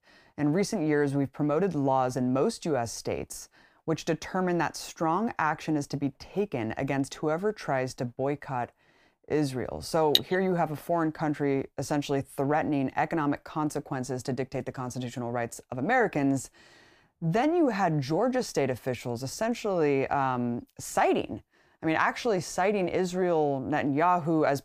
In recent years, we've promoted laws in most US states which determine that strong action is to be taken against whoever tries to boycott israel so here you have a foreign country essentially threatening economic consequences to dictate the constitutional rights of americans then you had georgia state officials essentially um, citing i mean actually citing israel netanyahu as